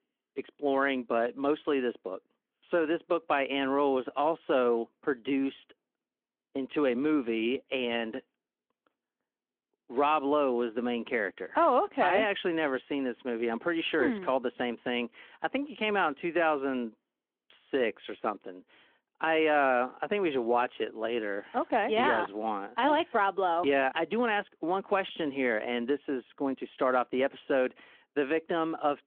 exploring, but mostly this book. So, this book by Ann Rule was also produced into a movie and rob lowe was the main character oh okay i actually never seen this movie i'm pretty sure hmm. it's called the same thing i think it came out in 2006 or something i uh, i think we should watch it later okay if yeah. you guys want i like rob lowe yeah i do want to ask one question here and this is going to start off the episode the victim of